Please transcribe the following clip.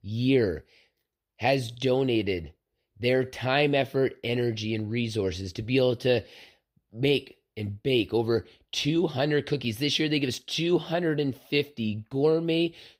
year has donated their time, effort, energy, and resources to be able to make and bake over 200 cookies this year they give us 250 gourmet